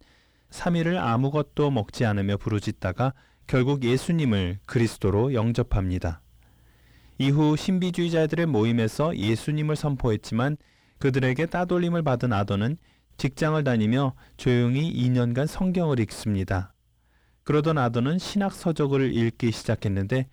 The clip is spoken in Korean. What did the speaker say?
3일을 아무것도 먹지 않으며 부르짖다가 결국 예수님을 그리스도로 영접합니다. 이후 신비주의자들의 모임에서 예수님을 선포했지만 그들에게 따돌림을 받은 아도는 직장을 다니며 조용히 2년간 성경을 읽습니다. 그러던 아도는 신학 서적을 읽기 시작했는데